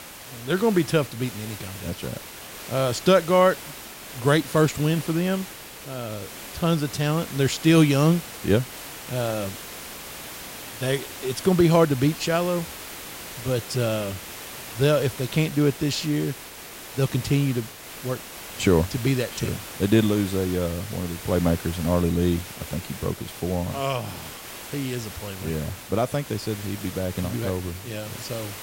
they're going to be tough to beat in any contest. That's right. Uh, Stuttgart, great first win for them. Uh, tons of talent, and they're still young. Yeah, uh, they. It's going to be hard to beat Shallow, but uh, they if they can't do it this year, they'll continue to work sure to be that sure. team. They did lose a uh, one of their playmakers in Arlie Lee. I think he broke his forearm. Oh. He is a playmaker. Yeah, but I think they said that he'd be back in be October. Back. Yeah, yeah, so